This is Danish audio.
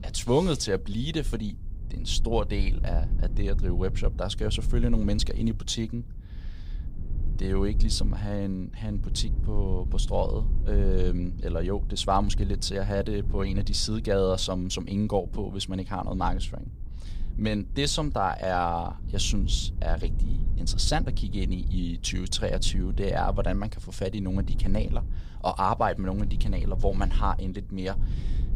er tvunget til at blive det, fordi det er en stor del af, af, det at drive webshop. Der skal jo selvfølgelig nogle mennesker ind i butikken. Det er jo ikke ligesom at have en, have en butik på, på strøget. Øh, eller jo, det svarer måske lidt til at have det på en af de sidegader, som, som ingen går på, hvis man ikke har noget markedsføring. Men det, som der er, jeg synes er rigtig interessant at kigge ind i i 2023, det er, hvordan man kan få fat i nogle af de kanaler, og arbejde med nogle af de kanaler, hvor man har en lidt mere